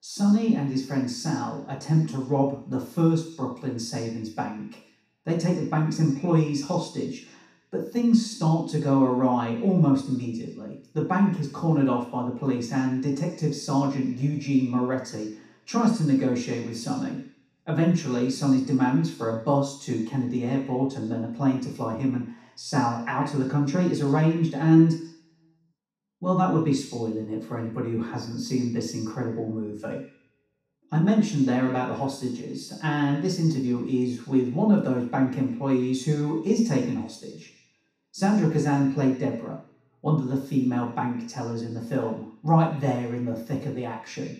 Sonny and his friend Sal attempt to rob the first Brooklyn Savings Bank. They take the bank's employees hostage, but things start to go awry almost immediately. The bank is cornered off by the police and Detective Sergeant Eugene Moretti tries to negotiate with Sonny. Eventually, Sonny's demands for a bus to Kennedy Airport and then a plane to fly him and Sal out of the country is arranged, and. Well, that would be spoiling it for anybody who hasn't seen this incredible movie. I mentioned there about the hostages, and this interview is with one of those bank employees who is taken hostage. Sandra Kazan played Deborah, one of the female bank tellers in the film, right there in the thick of the action.